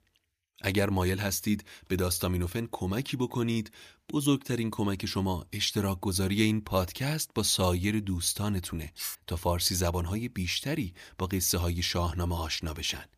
اگر مایل هستید به داستامینوفن کمکی بکنید بزرگترین کمک شما اشتراک گذاری این پادکست با سایر دوستانتونه تا فارسی زبانهای بیشتری با قصه های شاهنامه آشنا بشن.